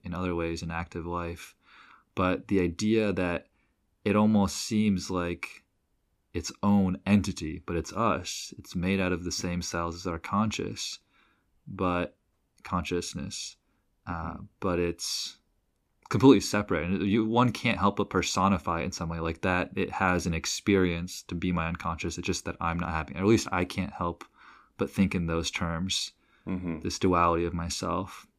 in other ways in active life but the idea that it almost seems like its own entity but it's us it's made out of the same cells as our conscious but consciousness uh, but it's completely separate and you, one can't help but personify it in some way like that it has an experience to be my unconscious it's just that i'm not happy or at least i can't help but think in those terms mm-hmm. this duality of myself